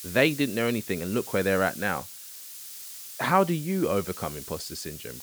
they didn't know anything. And look where they're at now. How do you overcome imposter syndrome?